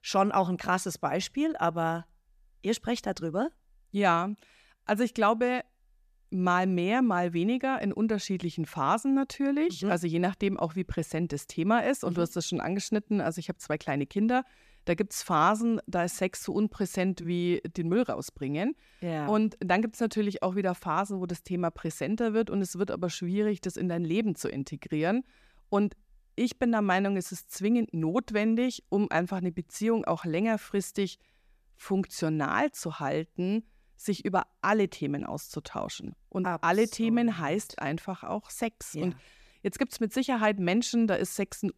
schon auch ein krasses Beispiel, aber ihr sprecht da drüber. Ja, also ich glaube mal mehr, mal weniger in unterschiedlichen Phasen natürlich. Mhm. Also je nachdem auch, wie präsent das Thema ist. Und mhm. du hast es schon angeschnitten. Also ich habe zwei kleine Kinder. Da gibt es Phasen, da ist Sex so unpräsent wie den Müll rausbringen. Ja. Und dann gibt es natürlich auch wieder Phasen, wo das Thema präsenter wird und es wird aber schwierig, das in dein Leben zu integrieren. Und ich bin der Meinung, es ist zwingend notwendig, um einfach eine Beziehung auch längerfristig funktional zu halten, sich über alle Themen auszutauschen. Und Absolut. alle Themen heißt einfach auch Sex. Ja. Und Jetzt gibt's mit Sicherheit Menschen, da ist Sex ein